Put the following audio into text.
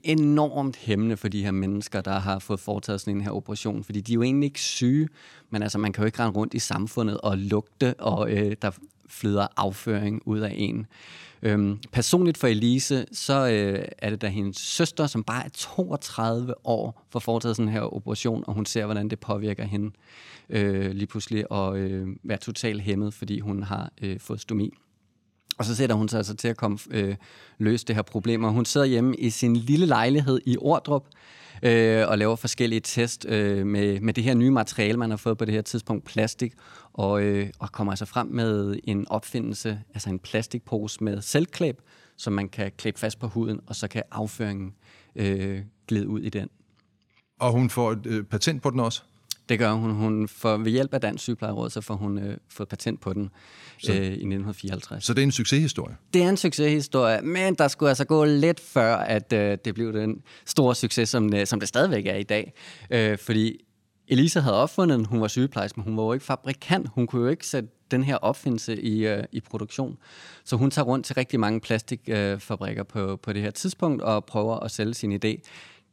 enormt hæmmende for de her mennesker, der har fået foretaget sådan en her operation. Fordi de er jo egentlig ikke syge, men altså man kan jo ikke rende rundt i samfundet og lugte, og øh, der fleder afføring ud af en. Øhm, personligt for Elise, så øh, er det da hendes søster, som bare er 32 år, får foretaget sådan her operation, og hun ser, hvordan det påvirker hende øh, lige pludselig at øh, være totalt hæmmet, fordi hun har øh, fået stomi. Og så sætter hun så altså til at komme øh, løse det her problem, og hun sidder hjemme i sin lille lejlighed i Ordrup, Øh, og laver forskellige test øh, med, med det her nye materiale, man har fået på det her tidspunkt, plastik, og, øh, og kommer altså frem med en opfindelse, altså en plastikpose med selvklæb, som man kan klæbe fast på huden, og så kan afføringen øh, glide ud i den. Og hun får et øh, patent på den også? det gør hun, hun får, Ved hjælp af Dansk Sygeplejeråd, så får hun øh, fået patent på den så, øh, i 1954. Så det er en succeshistorie? Det er en succeshistorie, men der skulle altså gå lidt før, at øh, det blev den store succes, som, øh, som det stadigvæk er i dag. Øh, fordi Elisa havde opfundet, at hun var sygeplejerske, men hun var jo ikke fabrikant. Hun kunne jo ikke sætte den her opfindelse i, øh, i produktion. Så hun tager rundt til rigtig mange plastikfabrikker øh, på, på det her tidspunkt og prøver at sælge sin idé